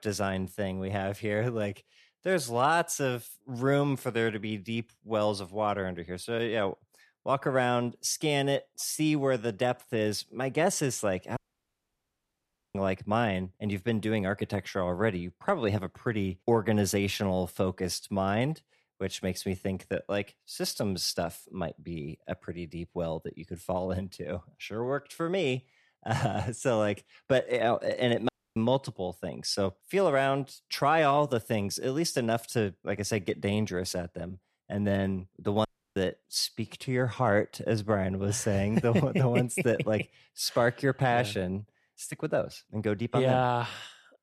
design thing we have here, like. There's lots of room for there to be deep wells of water under here. So, you yeah, know, walk around, scan it, see where the depth is. My guess is like, anything like mine and you've been doing architecture already, you probably have a pretty organizational focused mind, which makes me think that like systems stuff might be a pretty deep well that you could fall into. Sure worked for me. Uh, so, like, but, and it might multiple things. So, feel around, try all the things, at least enough to, like I said, get dangerous at them. And then the ones that speak to your heart, as Brian was saying, the, the ones that like spark your passion, yeah. stick with those and go deep on yeah. that. Yeah. Uh,